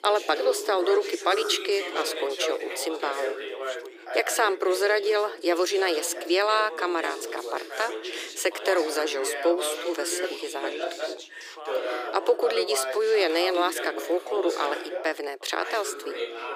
ale pak dostal do ruky paličky a skončil u cymbálu. Jak sám prozradil, Javořina je skvělá kamarádská parta, se kterou zažil spoustu veselých zážitků. A pokud lidi spojuje nejen láska k folkloru, ale i pevné přátelství,